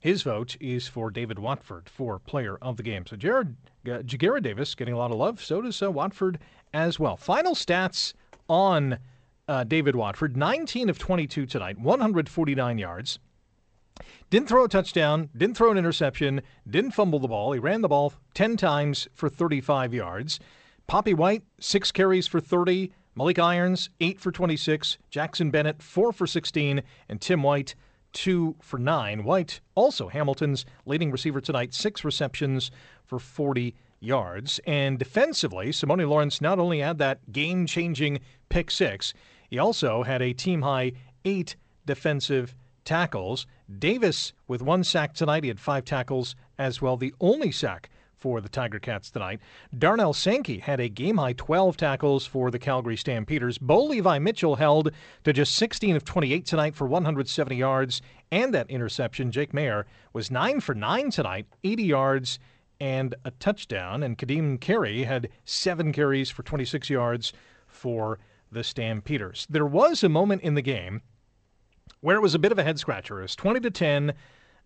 his vote is for David Watford for player of the game. So Jared uh, Davis getting a lot of love. So does uh, Watford as well. Final stats on uh, David Watford: 19 of 22 tonight, 149 yards. Didn't throw a touchdown. Didn't throw an interception. Didn't fumble the ball. He ran the ball ten times for 35 yards. Poppy White six carries for 30. Malik Irons, 8 for 26, Jackson Bennett, 4 for 16, and Tim White, 2 for 9. White, also Hamilton's leading receiver tonight, six receptions for 40 yards. And defensively, Simone Lawrence not only had that game changing pick six, he also had a team high eight defensive tackles. Davis, with one sack tonight, he had five tackles as well, the only sack. For the Tiger Cats tonight, Darnell Sankey had a game-high 12 tackles for the Calgary Stampeders. Bo Levi Mitchell held to just 16 of 28 tonight for 170 yards and that interception. Jake Mayer was nine for nine tonight, 80 yards and a touchdown. And Kadim Carey had seven carries for 26 yards for the Peters. There was a moment in the game where it was a bit of a head scratcher. It's 20 to 10.